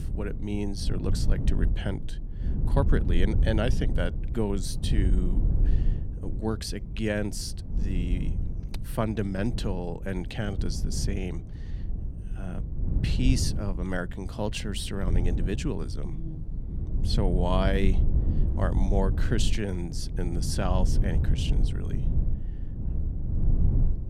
what it means or looks like to repent corporately and and i think that goes to works against the fundamental and canada's the same uh, piece of american culture surrounding individualism mm-hmm. so why are not more christians in the south anti-christians really